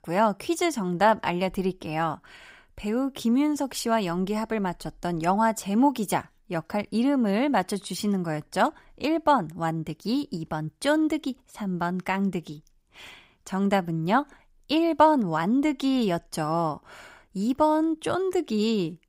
퀴즈 정답 알려드릴게요. 배우 김윤석 씨와 연기합을 맞췄던 영화 제목이자 역할 이름을 맞춰주시는 거였죠. 1번 완득이 2번 쫀득이 3번 깡득이. 정답은요. 1번 완득이였죠. 2번 쫀득이